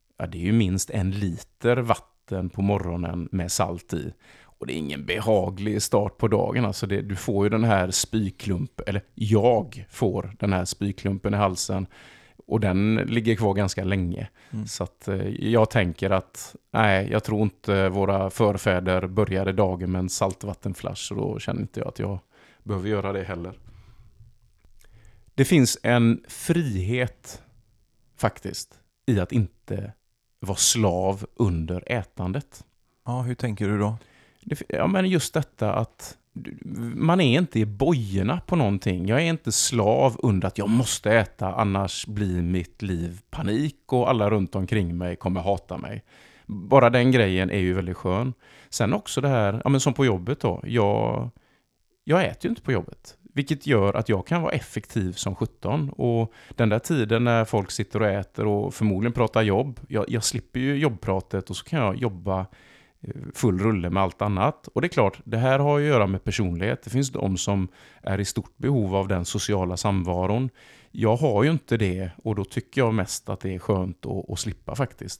ja det är ju minst en liter vatten på morgonen med salt i. Och det är ingen behaglig start på dagen, alltså det, du får ju den här spyklumpen, eller jag får den här spyklumpen i halsen. Och den ligger kvar ganska länge. Mm. Så att jag tänker att, nej, jag tror inte våra förfäder började dagen med en saltvattenflash. Så då känner inte jag att jag behöver göra det heller. Det finns en frihet faktiskt i att inte vara slav under ätandet. Ja, hur tänker du då? Det, ja, men just detta att man är inte i bojorna på någonting. Jag är inte slav under att jag måste äta, annars blir mitt liv panik och alla runt omkring mig kommer hata mig. Bara den grejen är ju väldigt skön. Sen också det här, ja men som på jobbet då. Jag, jag äter ju inte på jobbet. Vilket gör att jag kan vara effektiv som sjutton. Och den där tiden när folk sitter och äter och förmodligen pratar jobb. Jag, jag slipper ju jobbpratet och så kan jag jobba full rulle med allt annat. Och det är klart, det här har ju att göra med personlighet. Det finns de som är i stort behov av den sociala samvaron. Jag har ju inte det och då tycker jag mest att det är skönt att, att slippa